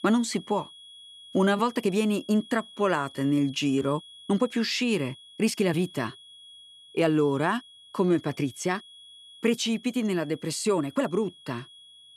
Ma non si può. Una volta che vieni intrappolata nel giro, non puoi più uscire, rischi la vita. E allora, come Patrizia, precipiti nella depressione, quella brutta,